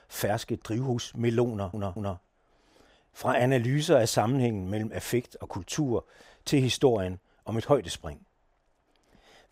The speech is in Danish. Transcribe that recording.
ferske drivhusmeloner. Fra analyser af sammenhængen mellem affekt og kultur til historien om et højdespring.